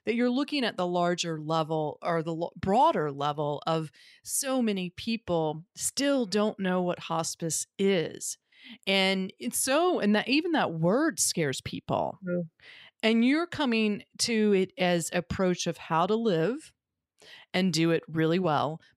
that you're looking at the larger level or the broader level of so many people still don't know what hospice is and it's so and that even that word scares people mm-hmm. and you're coming to it as approach of how to live and do it really well,